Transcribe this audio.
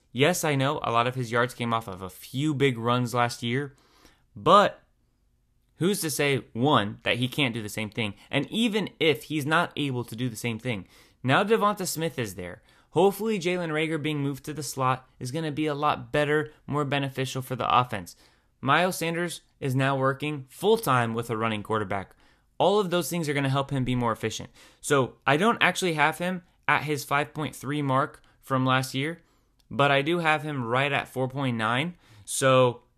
yes, I know a lot of his yards came off of a few big runs last year, but Who's to say, one, that he can't do the same thing? And even if he's not able to do the same thing, now Devonta Smith is there. Hopefully, Jalen Rager being moved to the slot is going to be a lot better, more beneficial for the offense. Miles Sanders is now working full time with a running quarterback. All of those things are going to help him be more efficient. So I don't actually have him at his 5.3 mark from last year, but I do have him right at 4.9. So